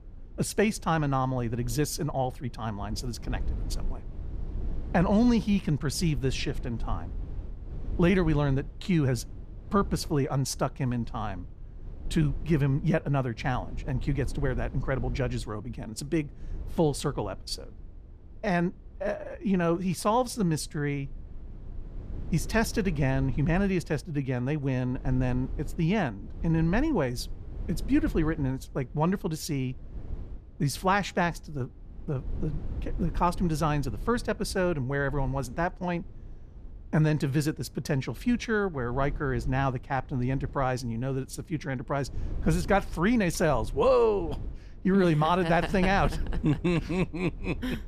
a space time anomaly that exists in all three timelines that is connected in some way. And only he can perceive this shift in time. Later, we learn that Q has purposefully unstuck him in time to give him yet another challenge. And Q gets to wear that incredible judge's robe again. It's a big, full circle episode. And, uh, you know, he solves the mystery. He's tested again. Humanity is tested again. They win. And then it's the end. And in many ways, it's beautifully written, and it's like wonderful to see these flashbacks to the, the the the costume designs of the first episode and where everyone was at that point, and then to visit this potential future where Riker is now the captain of the Enterprise, and you know that it's the future Enterprise because it's got three nacelles. Whoa, you really modded that thing out.